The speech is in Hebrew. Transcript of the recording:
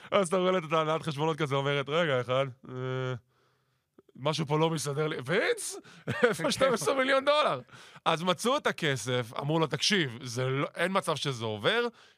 אז אתה רואה את הטענת חשבונות כזה, משהו פה לא מסתדר לי, ווינס, איפה שאתה עושה מיליון דולר? אז מצאו את הכסף, אמרו לו, תקשיב, אין מצב שזה עובר,